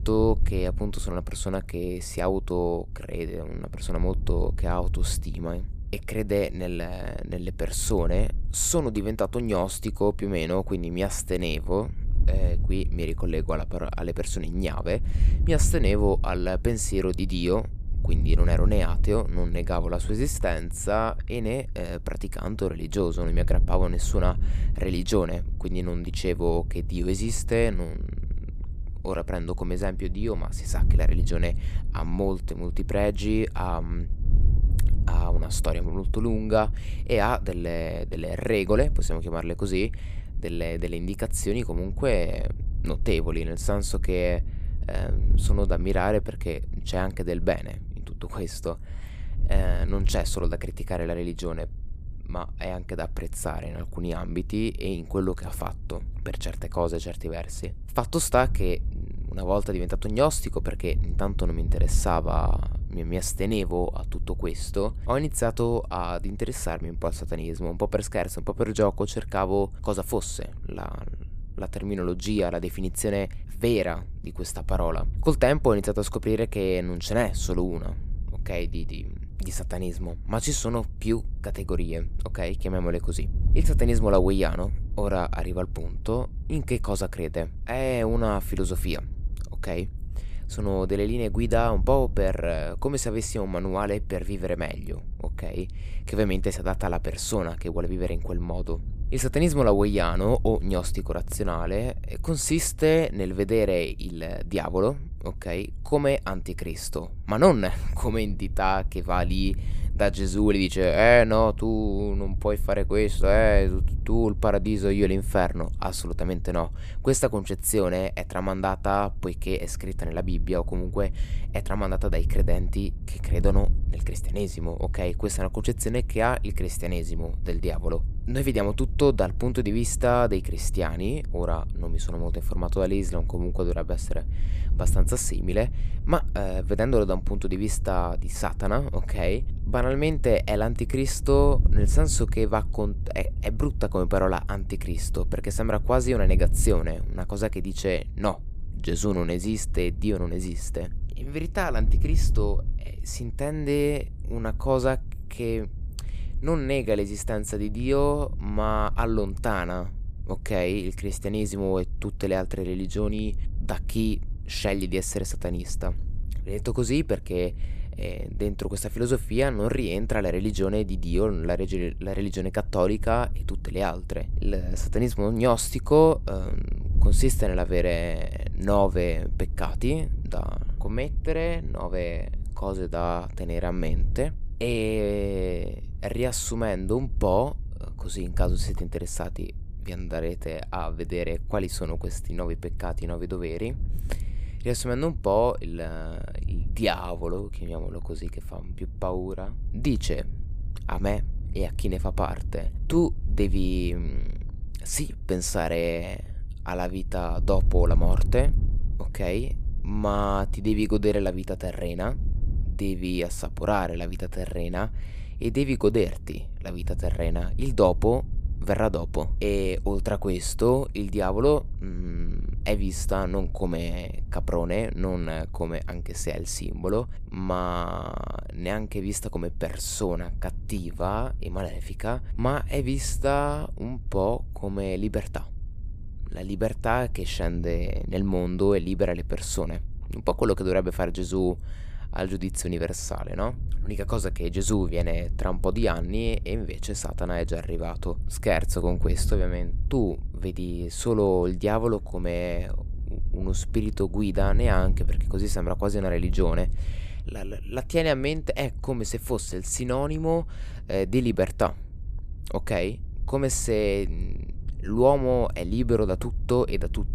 che appunto sono una persona che si autocrede, una persona molto che ha autostima eh, e crede nel, nelle persone, sono diventato gnostico più o meno, quindi mi astenevo, eh, qui mi ricollego alla, alle persone ignave, mi astenevo al pensiero di Dio quindi non ero né ateo, non negavo la sua esistenza e né eh, praticante religioso, non mi aggrappavo a nessuna religione, quindi non dicevo che Dio esiste, non... ora prendo come esempio Dio, ma si sa che la religione ha molti, molti pregi, ha, ha una storia molto lunga e ha delle, delle regole, possiamo chiamarle così, delle, delle indicazioni comunque notevoli, nel senso che... Sono da ammirare perché c'è anche del bene in tutto questo. Eh, non c'è solo da criticare la religione, ma è anche da apprezzare in alcuni ambiti e in quello che ha fatto per certe cose, certi versi. Fatto sta che una volta diventato gnostico, perché intanto non mi interessava, mi astenevo a tutto questo, ho iniziato ad interessarmi un po' al satanismo, un po' per scherzo, un po' per gioco, cercavo cosa fosse la la terminologia, la definizione vera di questa parola. Col tempo ho iniziato a scoprire che non ce n'è solo una, ok, di, di, di satanismo, ma ci sono più categorie, ok, chiamiamole così. Il satanismo laueano, ora arriva al punto, in che cosa crede? È una filosofia, ok? Sono delle linee guida un po' per eh, come se avessimo un manuale per vivere meglio, ok? Che ovviamente si adatta alla persona che vuole vivere in quel modo. Il satanismo laoiano o gnostico razionale consiste nel vedere il diavolo, ok, come anticristo, ma non come entità che va lì da Gesù e gli dice eh no, tu non puoi fare questo, eh, tu, tu il paradiso, io l'inferno, assolutamente no. Questa concezione è tramandata, poiché è scritta nella Bibbia o comunque è tramandata dai credenti che credono nel cristianesimo, ok? Questa è una concezione che ha il cristianesimo del diavolo. Noi vediamo tutto dal punto di vista dei cristiani, ora non mi sono molto informato dall'Islam, comunque dovrebbe essere abbastanza simile, ma eh, vedendolo da un punto di vista di Satana, ok? Banalmente è l'anticristo nel senso che va con... è, è brutta come parola anticristo, perché sembra quasi una negazione, una cosa che dice no, Gesù non esiste, Dio non esiste. In verità l'anticristo eh, si intende una cosa che... Non nega l'esistenza di Dio, ma allontana, ok, il cristianesimo e tutte le altre religioni da chi sceglie di essere satanista. L'ho detto così perché eh, dentro questa filosofia non rientra la religione di Dio, la, regi- la religione cattolica e tutte le altre. Il satanismo gnostico eh, consiste nell'avere nove peccati da commettere, nove cose da tenere a mente. E... Riassumendo un po', così in caso siete interessati, vi andarete a vedere quali sono questi nuovi peccati, nuovi doveri. Riassumendo un po' il, il diavolo, chiamiamolo così che fa un più paura, dice a me e a chi ne fa parte: tu devi sì, pensare alla vita dopo la morte, ok? Ma ti devi godere la vita terrena devi assaporare la vita terrena e devi goderti la vita terrena il dopo verrà dopo e oltre a questo il diavolo mh, è vista non come caprone non come anche se è il simbolo ma neanche vista come persona cattiva e malefica ma è vista un po come libertà la libertà che scende nel mondo e libera le persone un po' quello che dovrebbe fare Gesù al giudizio universale, no? L'unica cosa è che Gesù viene tra un po' di anni e invece Satana è già arrivato. Scherzo con questo, ovviamente. Tu vedi solo il diavolo come uno spirito guida, neanche perché così sembra quasi una religione. La, la, la tieni a mente è come se fosse il sinonimo eh, di libertà, ok? Come se. Mh, L'uomo è libero da tutto e da